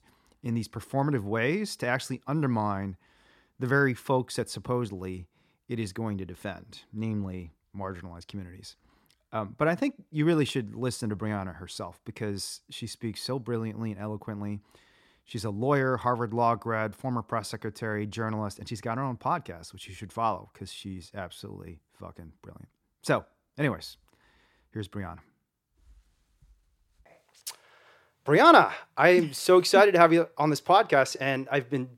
in these performative ways to actually undermine the very folks that supposedly it is going to defend, namely marginalized communities. Um, but I think you really should listen to Brianna herself because she speaks so brilliantly and eloquently. She's a lawyer, Harvard Law grad, former press secretary, journalist, and she's got her own podcast, which you should follow because she's absolutely fucking brilliant. So, anyways. Here's Brianna. Brianna, I am so excited to have you on this podcast, and I've been